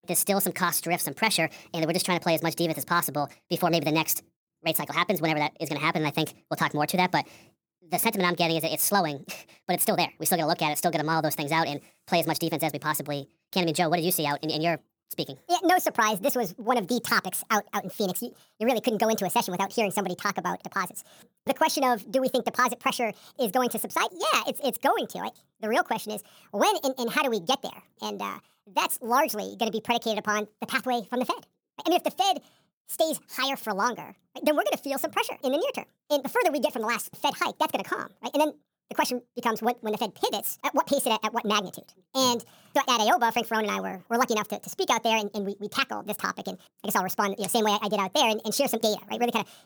There's still some cost drift, some pressure, and we're just trying to play as much defense as possible before maybe the next rate cycle happens, whenever that is going to happen. And I think we'll talk more to that. But the sentiment I'm getting is that it's slowing, but it's still there. We still got to look at it, still got to model those things out, and. Play as much defense as we possibly can. I mean, Joe, what did you see out in, in your speaking? Yeah, no surprise. This was one of the topics out, out in Phoenix. You, you really couldn't go into a session without hearing somebody talk about deposits. The question of do we think deposit pressure is going to subside? Yeah, it's it's going to. Right? The real question is when and, and how do we get there? And uh, that's largely going to be predicated upon the pathway from the Fed. I mean if the Fed stays higher for longer, right, then we're gonna feel some pressure in the near term. And the further we get from the last Fed hike, that's gonna come. Right. And then the question becomes when when the Fed pivots, at what pace it at, at what magnitude? And so at Aoba, Frank Faron and I were were lucky enough to, to speak out there and, and we we tackled this topic and i guess i'll respond the you know, same way I, I did out there and, and share some data right? really kind of